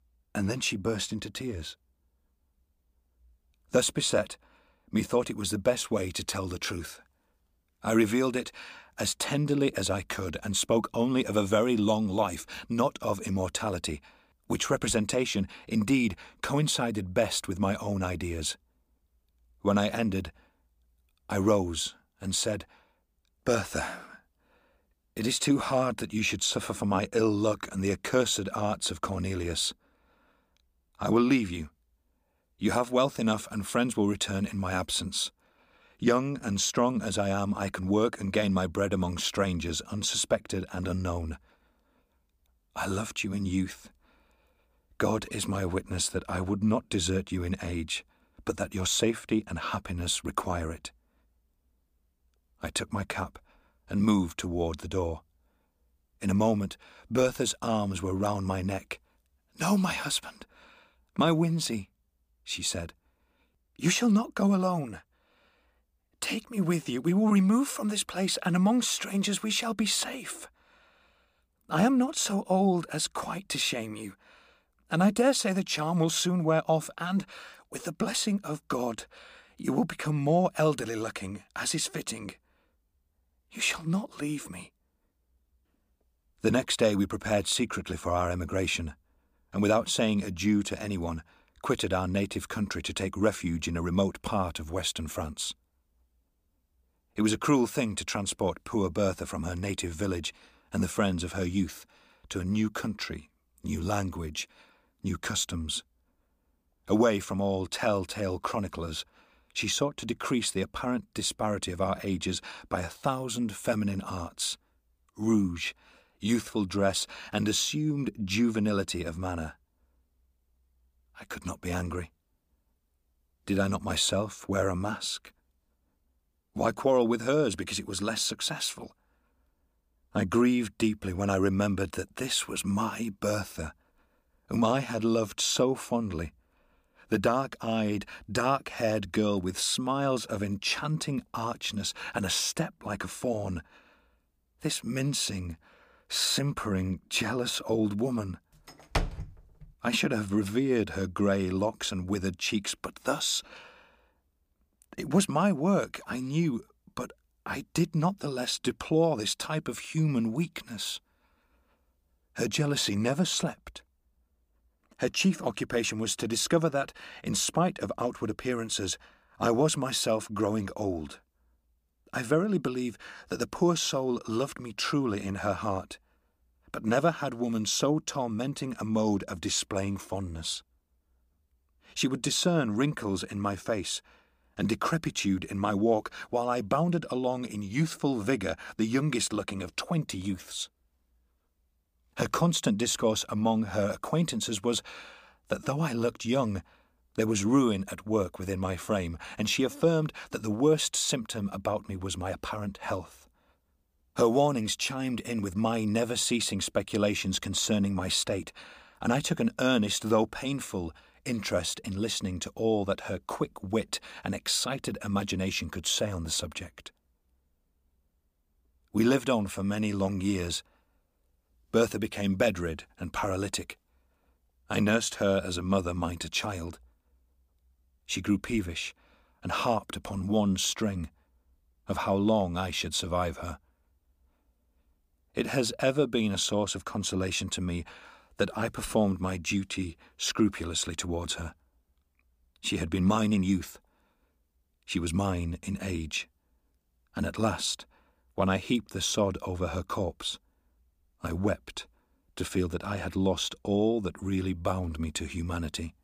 And then she burst into tears. Thus beset, methought it was the best way to tell the truth. I revealed it as tenderly as I could, and spoke only of a very long life, not of immortality. Which representation, indeed, coincided best with my own ideas. When I ended, I rose and said, Bertha, it is too hard that you should suffer for my ill luck and the accursed arts of Cornelius. I will leave you. You have wealth enough, and friends will return in my absence. Young and strong as I am, I can work and gain my bread among strangers, unsuspected and unknown. I loved you in youth. God is my witness that I would not desert you in age, but that your safety and happiness require it." I took my cap and moved toward the door. In a moment Bertha's arms were round my neck. "No, my husband, my Winsy," she said, "you shall not go alone. Take me with you. We will remove from this place, and among strangers we shall be safe. I am not so old as quite to shame you. And I dare say the charm will soon wear off, and, with the blessing of God, you will become more elderly looking, as is fitting. You shall not leave me. The next day we prepared secretly for our emigration, and without saying adieu to anyone, quitted our native country to take refuge in a remote part of western France. It was a cruel thing to transport poor Bertha from her native village and the friends of her youth to a new country, new language, New customs. Away from all tell tale chroniclers, she sought to decrease the apparent disparity of our ages by a thousand feminine arts rouge, youthful dress, and assumed juvenility of manner. I could not be angry. Did I not myself wear a mask? Why quarrel with hers because it was less successful? I grieved deeply when I remembered that this was my Bertha. Whom I had loved so fondly, the dark eyed, dark haired girl with smiles of enchanting archness and a step like a fawn, this mincing, simpering, jealous old woman. I should have revered her grey locks and withered cheeks, but thus. It was my work, I knew, but I did not the less deplore this type of human weakness. Her jealousy never slept. Her chief occupation was to discover that, in spite of outward appearances, I was myself growing old. I verily believe that the poor soul loved me truly in her heart, but never had woman so tormenting a mode of displaying fondness. She would discern wrinkles in my face and decrepitude in my walk, while I bounded along in youthful vigour, the youngest looking of twenty youths. Her constant discourse among her acquaintances was that though I looked young, there was ruin at work within my frame, and she affirmed that the worst symptom about me was my apparent health. Her warnings chimed in with my never ceasing speculations concerning my state, and I took an earnest, though painful, interest in listening to all that her quick wit and excited imagination could say on the subject. We lived on for many long years. Bertha became bedrid and paralytic. I nursed her as a mother might a child. She grew peevish and harped upon one string of how long I should survive her. It has ever been a source of consolation to me that I performed my duty scrupulously towards her. She had been mine in youth, she was mine in age, and at last, when I heaped the sod over her corpse, I wept to feel that I had lost all that really bound me to humanity.